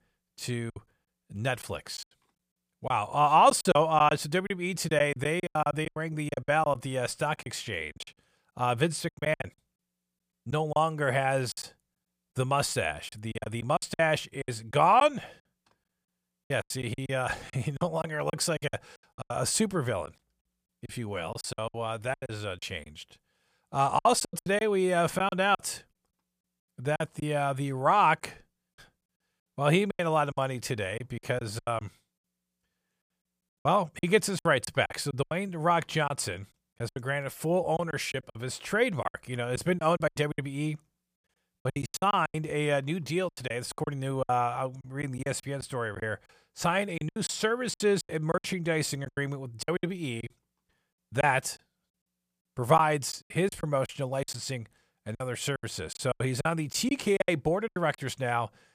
to... Netflix. Wow. Uh, also, uh so WWE today they uh they rang the uh, bell at the uh, stock exchange. Uh Vince McMahon no longer has the mustache. The uh, the mustache is gone. Yes, yeah, he uh he no longer looks like a a supervillain, if you will. So uh that is uh, changed. Uh also today we uh, found out that the uh the Rock well, he made a lot of money today because, um, well, he gets his rights back. So, Dwayne Rock Johnson has been granted full ownership of his trademark. You know, it's been owned by WWE, but he signed a, a new deal today. That's according to, uh, I'm reading the ESPN story over here. Signed a new services and merchandising agreement with WWE that provides his promotional licensing and other services. So, he's on the TKA board of directors now.